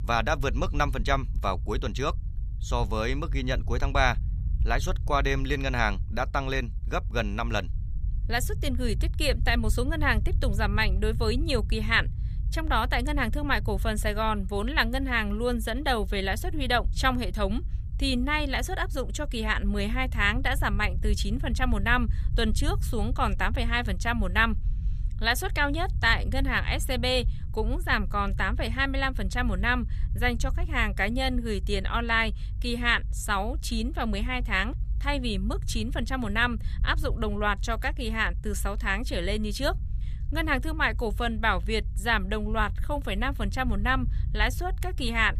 và đã vượt mức 5% vào cuối tuần trước. So với mức ghi nhận cuối tháng 3, lãi suất qua đêm liên ngân hàng đã tăng lên gấp gần 5 lần. Lãi suất tiền gửi tiết kiệm tại một số ngân hàng tiếp tục giảm mạnh đối với nhiều kỳ hạn. Trong đó tại Ngân hàng Thương mại Cổ phần Sài Gòn, vốn là ngân hàng luôn dẫn đầu về lãi suất huy động trong hệ thống thì nay lãi suất áp dụng cho kỳ hạn 12 tháng đã giảm mạnh từ 9% một năm tuần trước xuống còn 8,2% một năm. Lãi suất cao nhất tại ngân hàng SCB cũng giảm còn 8,25% một năm dành cho khách hàng cá nhân gửi tiền online kỳ hạn 6, 9 và 12 tháng thay vì mức 9% một năm áp dụng đồng loạt cho các kỳ hạn từ 6 tháng trở lên như trước. Ngân hàng Thương mại Cổ phần Bảo Việt giảm đồng loạt 0,5% một năm lãi suất các kỳ hạn